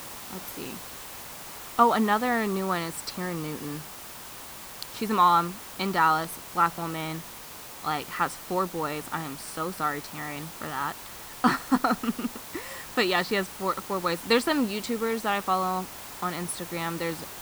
let's see oh another new one is taryn newton she's a mom in dallas black woman like has four boys i am so sorry taryn for that um, but yeah she has four, four boys there's some youtubers that i follow on instagram there's